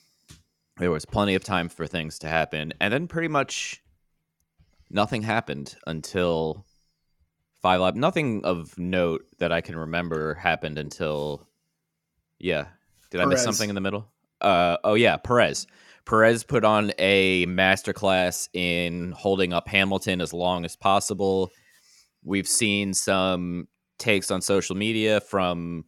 There was plenty of time for things to happen, and then pretty much. Nothing happened until Five lab. Nothing of note that I can remember happened until, yeah. Did Perez. I miss something in the middle? Uh, Oh, yeah. Perez. Perez put on a masterclass in holding up Hamilton as long as possible. We've seen some takes on social media from